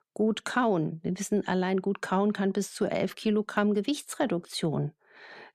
gut kauen. Wir wissen, allein gut kauen kann bis zu elf Kilogramm Gewichtsreduktion.